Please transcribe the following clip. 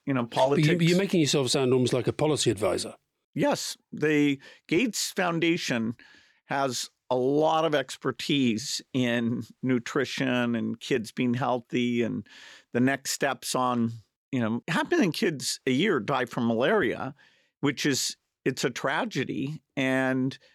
know politics but you're making yourself sound almost like a policy advisor yes the gates foundation has a lot of expertise in nutrition and kids being healthy and the next steps on you know happening kids a year die from malaria which is it's a tragedy and